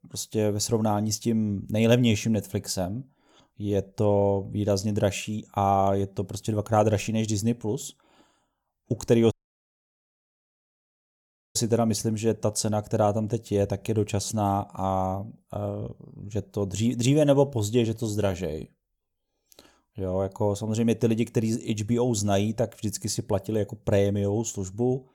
prostě ve srovnání s tím nejlevnějším Netflixem, je to výrazně dražší a je to prostě dvakrát dražší než Disney+, Plus, u kterého si teda myslím, že ta cena, která tam teď je, tak je dočasná a, a že to dří, dříve, nebo později, že to zdražej. Jo, jako samozřejmě ty lidi, kteří HBO znají, tak vždycky si platili jako prémiovou službu